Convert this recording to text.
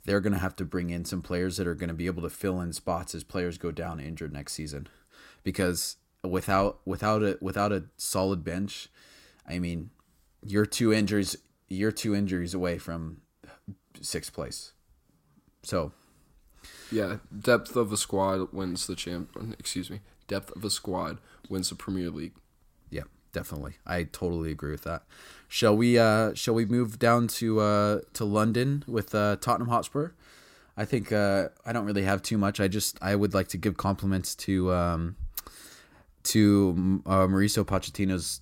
They're gonna have to bring in some players that are gonna be able to fill in spots as players go down injured next season. Because without without a without a solid bench, I mean, you're two injuries you're two injuries away from sixth place. So Yeah. Depth of a squad wins the champ excuse me, depth of a squad wins the Premier League. Definitely, I totally agree with that. Shall we? Uh, shall we move down to uh, to London with uh, Tottenham Hotspur? I think uh, I don't really have too much. I just I would like to give compliments to um, to uh, Mauricio Pochettino's